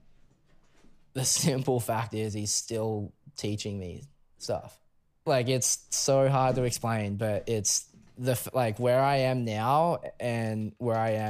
the simple fact is he's still teaching me stuff. Like it's so hard to explain, but it's the f- like where I am now and where I